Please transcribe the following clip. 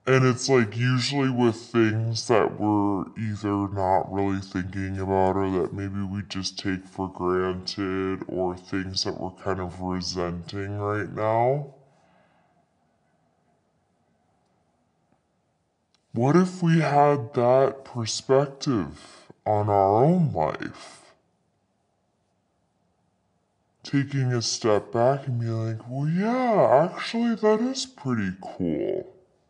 and it's like usually with things that we're either not really thinking about or that maybe we just take for granted, or things that we're kind of resenting right now. What if we had that perspective on our own life, taking a step back and being like, well, yeah, actually, that is pretty cool.